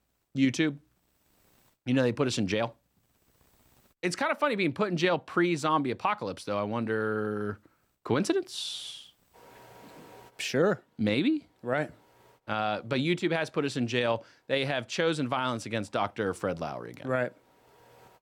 YouTube. You know, they put us in jail. It's kind of funny being put in jail pre-zombie apocalypse, though. I wonder, coincidence? Sure. Maybe? Right. Uh, but YouTube has put us in jail. They have chosen violence against Dr. Fred Lowry again. Right.